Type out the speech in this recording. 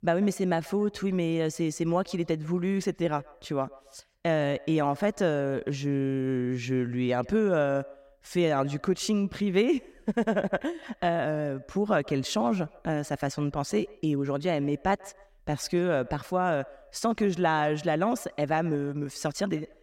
bah oui, mais c'est ma faute, oui, mais c'est, c'est moi qui l'ai peut-être voulu, etc. Tu vois euh, et en fait, euh, je, je lui ai un peu euh, fait hein, du coaching privé euh, pour euh, qu'elle change euh, sa façon de penser. Et aujourd'hui, elle m'épate parce que euh, parfois, euh, sans que je la, je la lance, elle va me, me sortir des...